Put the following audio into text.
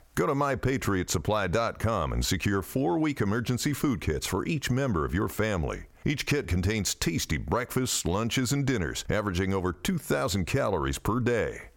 Go to MyPatriotsupply.com and secure four week emergency food kits for each member of your family. Each kit contains tasty breakfasts, lunches, and dinners, averaging over 2,000 calories per day.